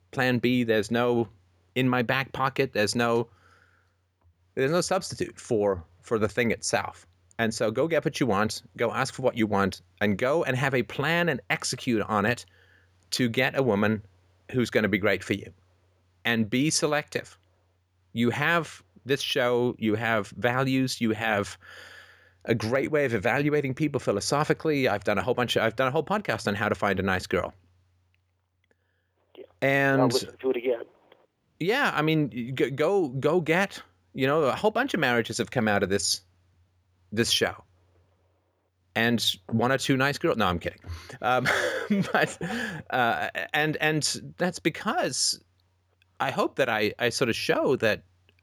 plan b there's no in my back pocket there's no there's no substitute for for the thing itself and so go get what you want go ask for what you want and go and have a plan and execute on it to get a woman who's going to be great for you and be selective you have this show you have values you have a great way of evaluating people philosophically. I've done a whole bunch, I've done a whole podcast on how to find a nice girl. Yeah. And it again. yeah, I mean, go, go get, you know, a whole bunch of marriages have come out of this, this show and one or two nice girls. No, I'm kidding. Um, but, uh, and, and that's because I hope that I, I sort of show that